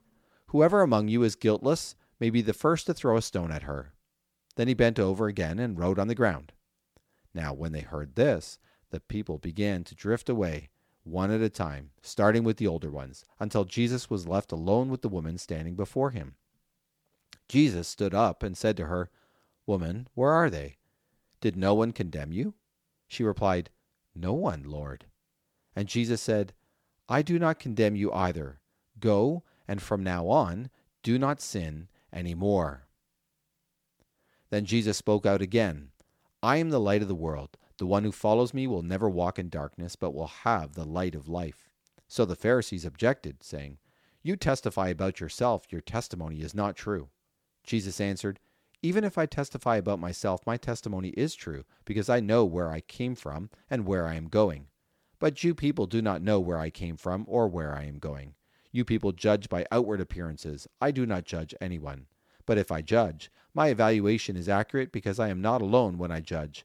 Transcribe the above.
Whoever among you is guiltless may be the first to throw a stone at her. Then he bent over again and wrote on the ground. Now, when they heard this, the people began to drift away, one at a time, starting with the older ones, until Jesus was left alone with the woman standing before him. Jesus stood up and said to her, Woman, where are they? Did no one condemn you? She replied, No one, Lord. And Jesus said, "I do not condemn you either. Go, and from now on, do not sin any anymore." Then Jesus spoke out again, "I am the light of the world. The one who follows me will never walk in darkness, but will have the light of life." So the Pharisees objected, saying, "You testify about yourself, your testimony is not true." Jesus answered, "Even if I testify about myself, my testimony is true, because I know where I came from and where I am going." But you people do not know where I came from or where I am going. You people judge by outward appearances. I do not judge anyone. But if I judge, my evaluation is accurate because I am not alone when I judge,